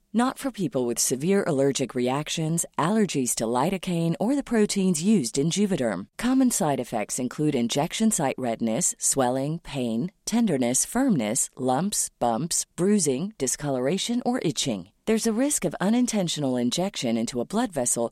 Not for people with severe allergic reactions, allergies to lidocaine, or the proteins used in juvederm. Common side effects include injection site redness, swelling, pain, tenderness, firmness, lumps, bumps, bruising, discoloration, or itching. There's a risk of unintentional injection into a blood vessel,